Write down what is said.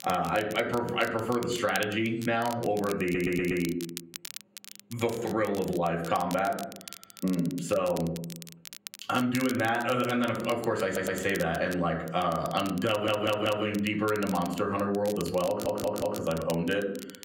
uh i i prefer i prefer the strategy now over the the thrill of live combat mm. so i'm doing that uh, and then of, of course i say that and like uh i'm delving deeper into monster hunter world as well because i've owned it